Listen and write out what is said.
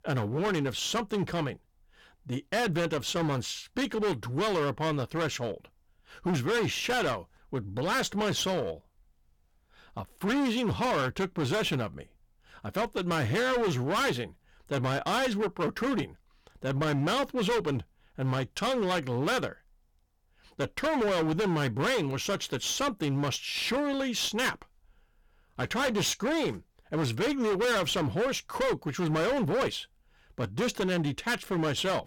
and a warning of something coming, the advent of some unspeakable dweller upon the threshold, whose very shadow, would blast my soul. A freezing horror took possession of me. I felt that my hair was rising, that my eyes were protruding, that my mouth was opened, and my tongue like leather. The turmoil within my brain was such that something must surely snap. I tried to scream, and was vaguely aware of some hoarse croak which was my own voice, but distant and detached from